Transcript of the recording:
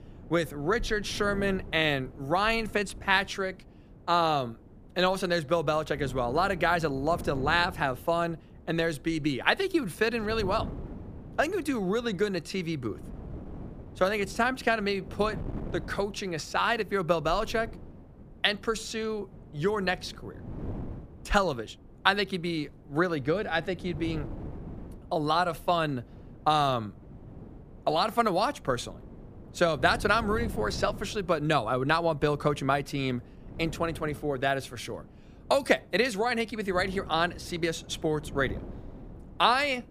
with Richard Sherman and Ryan Fitzpatrick. Um, and all of a sudden there's bill belichick as well a lot of guys that love to laugh have fun and there's bb i think he would fit in really well i think he would do really good in a tv booth so i think it's time to kind of maybe put the coaching aside if you're a bill belichick and pursue your next career television i think he'd be really good i think he'd be in a lot of fun um, a lot of fun to watch personally so if that's what i'm rooting for selfishly but no i would not want bill coaching my team in 2024, that is for sure. Okay, it is Ryan Hickey with you right here on CBS Sports Radio. I